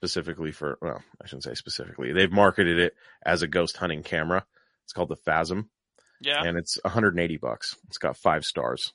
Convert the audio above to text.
for well I shouldn't say specifically they've marketed it as a ghost hunting camera it's called the phasm yeah and it's 180 bucks it's got five stars